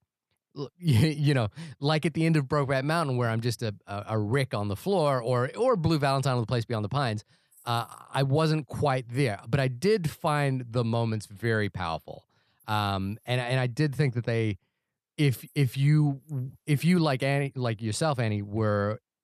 you know like at the end of brokeback mountain where i'm just a a rick on the floor or or blue valentine on the place beyond the pines uh, i wasn't quite there but i did find the moments very powerful um and and i did think that they if if you if you like any like yourself Annie were